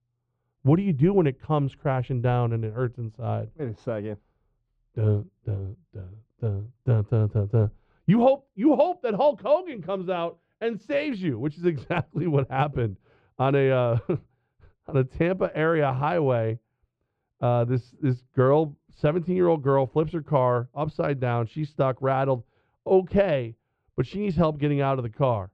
What do you do when it comes crashing down and it hurts inside? Wait a second. Dun, dun, dun, dun, dun, dun, dun, dun. You hope you hope that Hulk Hogan comes out and saves you, which is exactly what happened on a uh, on a Tampa area highway. Uh, this this girl, seventeen year old girl, flips her car upside down. She's stuck, rattled, okay, but she needs help getting out of the car.